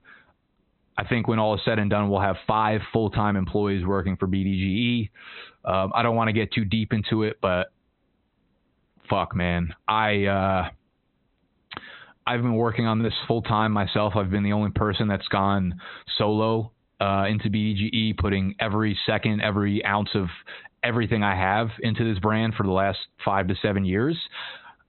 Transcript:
I think, when all is said and done, we'll have five full time employees working for BDGE. Uh, I don't want to get too deep into it, but fuck, man. I, uh, I've been working on this full time myself. I've been the only person that's gone solo uh, into BDGE, putting every second, every ounce of everything I have into this brand for the last five to seven years.